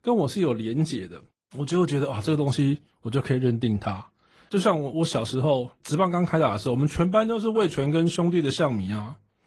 跟我是有连接的。我就会觉得哇，这个东西我就可以认定它。就像我我小时候职棒刚开打的时候，我们全班都是魏权跟兄弟的象迷啊